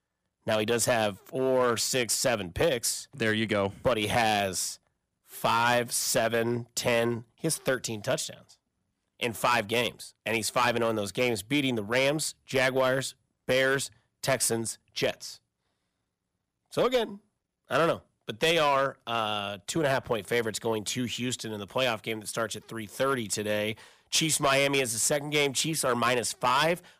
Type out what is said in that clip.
now he does have four six seven picks there you go but he has five seven ten he has 13 touchdowns in five games. And he's 5-0 in those games, beating the Rams, Jaguars, Bears, Texans, Jets. So again, I don't know. But they are uh, two and a half point favorites going to Houston in the playoff game that starts at 3:30 today. Chiefs, Miami is the second game. Chiefs are minus five.